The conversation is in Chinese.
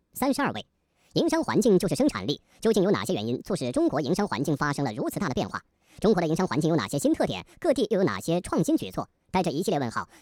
三十二位。营商环境就是生产力，究竟有哪些原因促使中国营商环境发生了如此大的变化？中国的营商环境有哪些新特点？各地又有哪些创新举措？带着一系列问号，